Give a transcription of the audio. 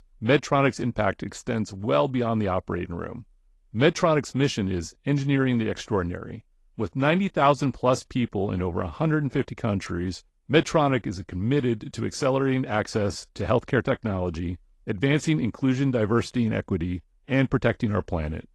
Medtronic's impact extends well beyond the operating room. Medtronic's mission is engineering the extraordinary. With 90,000-plus people in over 150 countries, Medtronic is committed to accelerating access to healthcare technology, advancing inclusion, diversity, and equity, and protecting our planet.